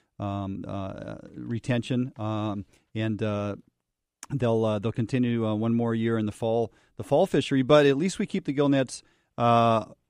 uh, retention, um, and, uh, they'll, uh, they'll continue, uh, one more year in the fall, the fall fishery, but at least we keep the gill nets, uh,